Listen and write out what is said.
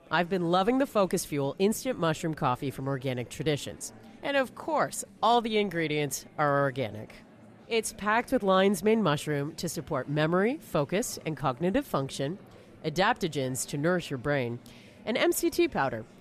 I've been loving the Focus Fuel Instant Mushroom Coffee from Organic Traditions. And of course, all the ingredients are organic. It's packed with lion's mane mushroom to support memory, focus, and cognitive function, adaptogens to nourish your brain, and MCT powder